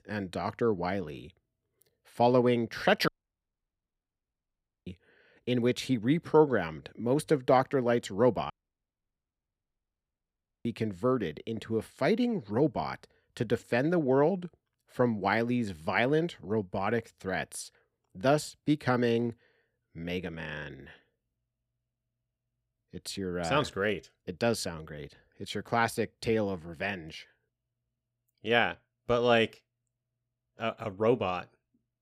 and dr wiley following treachery in which he reprogrammed most of dr light's robots be converted into a fighting robot to defend the world from Wiley's violent robotic threats, thus becoming Mega Man. It's your uh, sounds great. It does sound great. It's your classic tale of revenge. Yeah, but like a, a robot